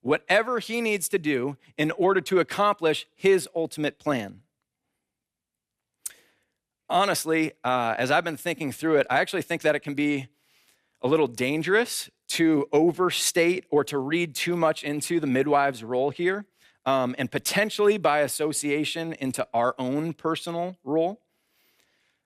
whatever He needs to do in order to accomplish His ultimate plan. Honestly, uh, as I've been thinking through it, I actually think that it can be a little dangerous to overstate or to read too much into the midwife's role here, um, and potentially by association into our own personal role.